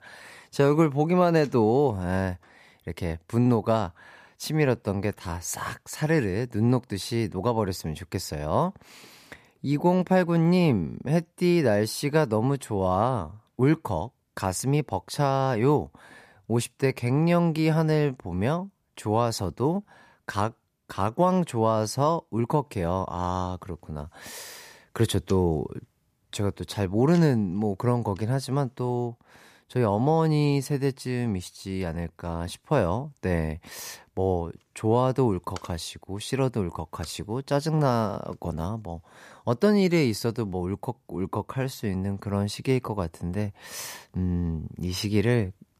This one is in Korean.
제 얼굴 보기만 해도 에이, 이렇게 분노가 치밀었던 게다싹 사르르 눈녹듯이 녹아버렸으면 좋겠어요. 2089님 햇띠 날씨가 너무 좋아 울컥 가슴이 벅차요. 50대 갱년기 하늘 보며 좋아서도 가, 가광 좋아서 울컥해요. 아 그렇구나. 그렇죠 또 제가 또잘 모르는 뭐 그런 거긴 하지만 또 저희 어머니 세대쯤이시지 않을까 싶어요. 네. 뭐, 좋아도 울컥하시고, 싫어도 울컥하시고, 짜증나거나, 뭐, 어떤 일에 있어도 뭐, 울컥, 울컥 할수 있는 그런 시기일 것 같은데, 음, 이 시기를